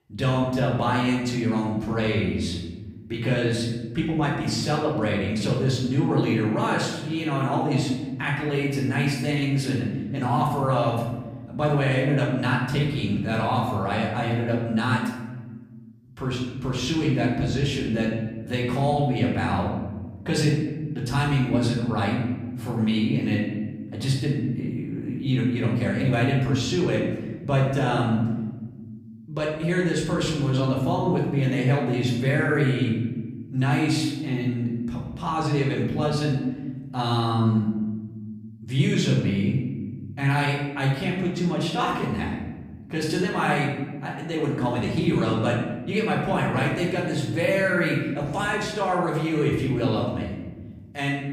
don't uh, buy into your own praise because People might be celebrating, so this newer leader, Rush, you know, and all these accolades and nice things, and an offer of. By the way, I ended up not taking that offer. I I ended up not per, pursuing that position that they called me about because it the timing wasn't right for me, and it I just didn't. You you don't care anyway. I didn't pursue it, but um, but here this person was on the phone with me, and they held these very nice and p- positive and pleasant um, views of me. And I, I can't put too much stock in that because to them, I, I, they wouldn't call me the hero, but you get my point, right? They've got this very, a five-star review, if you will, of me. And